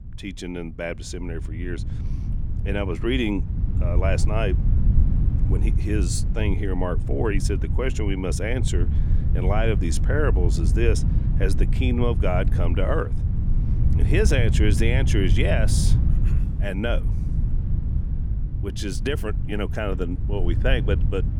teaching in the Baptist seminary for years, and I was reading uh, last night. When he, his thing here, Mark four, he said the question we must answer, in light of these parables, is this: Has the kingdom of God come to earth? And his answer is: The answer is yes and no, which is different, you know, kind of than what we think. But but